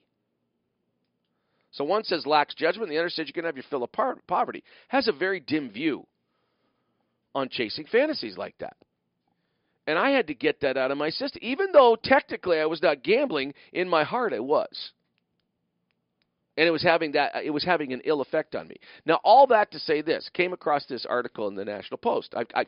So one says lacks judgment. And the other says you're going to have your fill of po- poverty. Has a very dim view on chasing fantasies like that. And I had to get that out of my system. Even though technically I was not gambling, in my heart I was. And it was having that it was having an ill effect on me. Now, all that to say this, came across this article in the national post I, I,